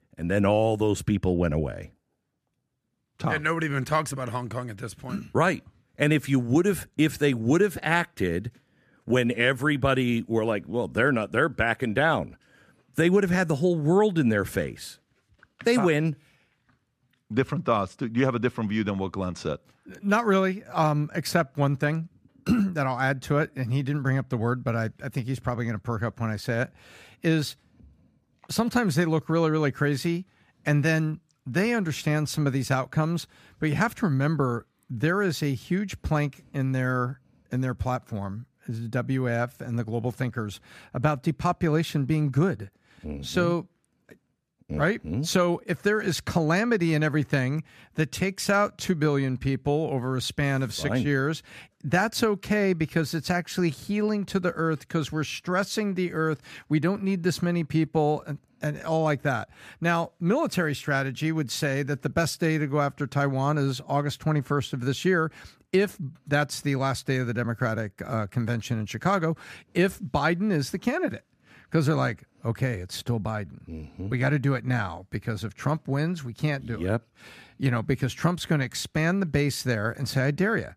and then all those people went away. And yeah, nobody even talks about Hong Kong at this point. Right. And if you would have if they would have acted when everybody were like, "Well, they're not they're backing down." They would have had the whole world in their face. They win. Uh, different thoughts. Do you have a different view than what Glenn said? Not really, um, except one thing that I'll add to it. And he didn't bring up the word, but I, I think he's probably going to perk up when I say it. Is sometimes they look really, really crazy, and then they understand some of these outcomes. But you have to remember, there is a huge plank in their in their platform, is the W F and the global thinkers about depopulation being good. Mm-hmm. So right mm-hmm. so if there is calamity in everything that takes out 2 billion people over a span of Fine. six years that's okay because it's actually healing to the earth because we're stressing the earth we don't need this many people and, and all like that now military strategy would say that the best day to go after taiwan is august 21st of this year if that's the last day of the democratic uh, convention in chicago if biden is the candidate because they're like, okay, it's still Biden. Mm-hmm. We got to do it now. Because if Trump wins, we can't do yep. it. Yep. You know, because Trump's going to expand the base there and say, "I dare